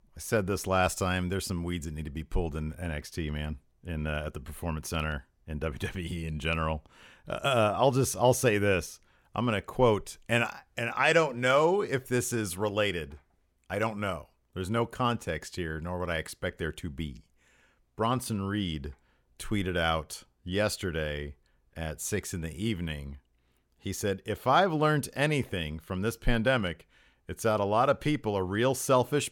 I said this last time. There's some weeds that need to be pulled in NXT, man, in uh, at the Performance Center in WWE in general. Uh, I'll just I'll say this. I'm gonna quote, and I, and I don't know if this is related. I don't know. There's no context here, nor would I expect there to be. Bronson Reed tweeted out yesterday at six in the evening. He said, "If I've learned anything from this pandemic." It's out. A lot of people are real selfish